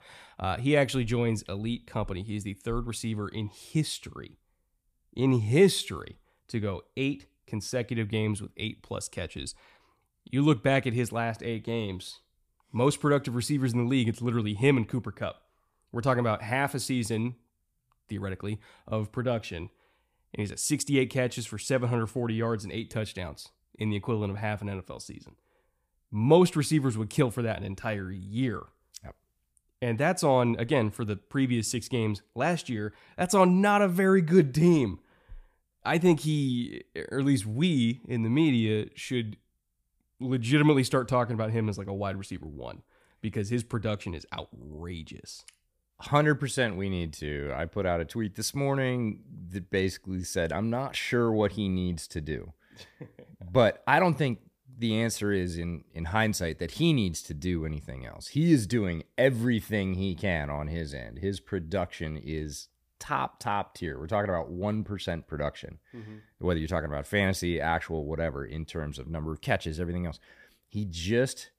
he actually joins Elite Company. He's the third receiver in history. In history, to go eight consecutive games with eight plus catches. You look back at his last eight games, most productive receivers in the league, it's literally him and Cooper Cup. We're talking about half a season, theoretically, of production, and he's at 68 catches for 740 yards and eight touchdowns in the equivalent of half an NFL season. Most receivers would kill for that an entire year. And that's on, again, for the previous six games last year, that's on not a very good team. I think he, or at least we in the media, should legitimately start talking about him as like a wide receiver one because his production is outrageous. 100% we need to. I put out a tweet this morning that basically said, I'm not sure what he needs to do. but I don't think. The answer is in in hindsight that he needs to do anything else. He is doing everything he can on his end. His production is top top tier. We're talking about one percent production, mm-hmm. whether you're talking about fantasy, actual, whatever. In terms of number of catches, everything else, he just